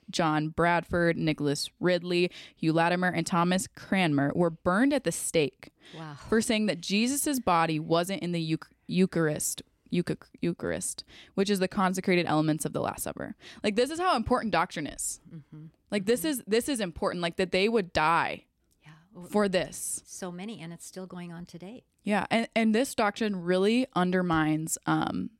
John Bradford, Nicholas Ridley, Hugh Latimer, and Thomas Cranmer were burned at the stake wow. for saying that Jesus's body wasn't in the Eucharist, Eucharist, which is the consecrated elements of the last supper. Like this is how important doctrine is. Mm-hmm. Like mm-hmm. this is, this is important. Like that they would die. For this. So many and it's still going on today. Yeah. And and this doctrine really undermines, um,